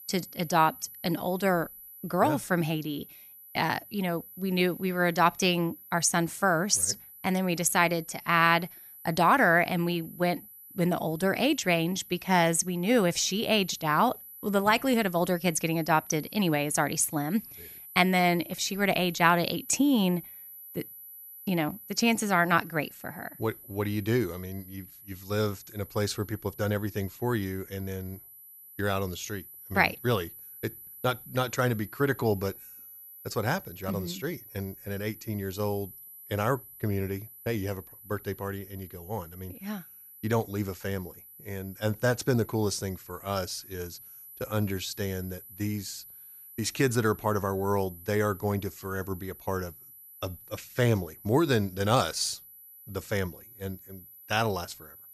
to adopt an older girl yeah. from Haiti. Uh, you know, we knew we were adopting our son first, right. and then we decided to add a daughter. And we went in the older age range because we knew if she aged out, well, the likelihood of older kids getting adopted anyway is already slim. Right. And then if she were to age out at eighteen, the, you know, the chances are not great for her. What What do you do? I mean, you've you've lived in a place where people have done everything for you, and then you're out on the street, I mean, right? Really, it, not not trying to be critical, but that's what happens you're out mm-hmm. on the street and, and at 18 years old in our community hey you have a birthday party and you go on i mean yeah. you don't leave a family and, and that's been the coolest thing for us is to understand that these these kids that are a part of our world they are going to forever be a part of a, a family more than than us the family and and that'll last forever